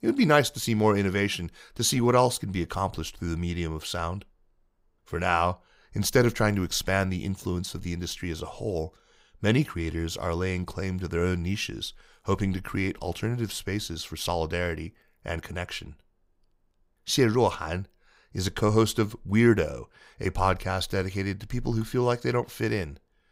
It would be nice to see more innovation to see what else can be accomplished through the medium of sound. For now, Instead of trying to expand the influence of the industry as a whole, many creators are laying claim to their own niches, hoping to create alternative spaces for solidarity and connection. Xie Ruohan is a co-host of Weirdo, a podcast dedicated to people who feel like they don't fit in.